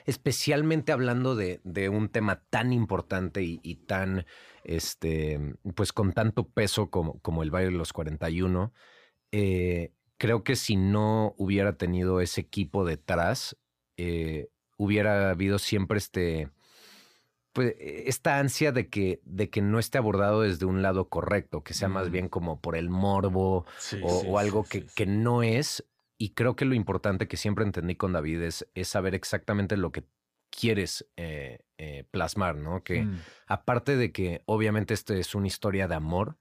especialmente hablando de, de un tema tan importante y, y tan, este, pues con tanto peso como, como el baile de los 41. Eh, creo que si no hubiera tenido ese equipo detrás, eh, hubiera habido siempre este. Pues esta ansia de que, de que no esté abordado desde un lado correcto, que sea más mm. bien como por el morbo sí, o, sí, o algo sí, sí, que, sí. que no es. Y creo que lo importante que siempre entendí con David es, es saber exactamente lo que quieres eh, eh, plasmar, ¿no? Que mm. aparte de que obviamente esto es una historia de amor.